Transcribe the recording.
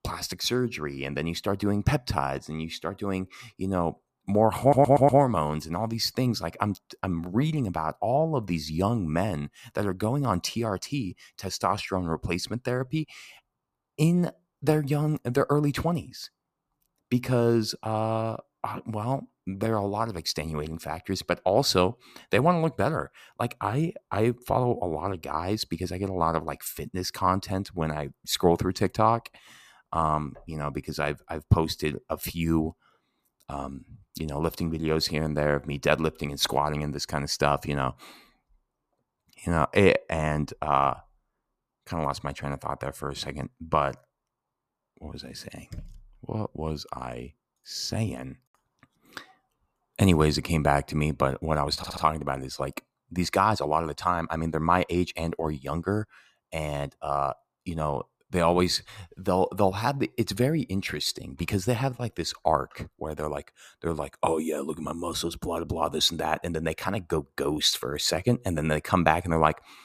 plastic surgery and then you start doing peptides and you start doing, you know, more hormones and all these things like I'm I'm reading about all of these young men that are going on TRT testosterone replacement therapy in their young their early 20s because uh uh, well there are a lot of extenuating factors but also they want to look better like i i follow a lot of guys because i get a lot of like fitness content when i scroll through tiktok um you know because i've i've posted a few um you know lifting videos here and there of me deadlifting and squatting and this kind of stuff you know you know it, and uh kind of lost my train of thought there for a second but what was i saying what was i saying anyways it came back to me but what i was talking about is like these guys a lot of the time i mean they're my age and or younger and uh, you know they always they'll they'll have the, it's very interesting because they have like this arc where they're like they're like oh yeah look at my muscles blah blah blah this and that and then they kind of go ghost for a second and then they come back and they're like